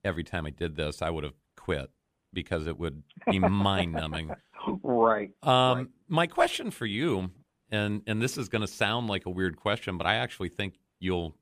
every time I did this, I would have quit because it would be mind numbing. right. Um right my question for you, and, and this is going to sound like a weird question, but i actually think you'll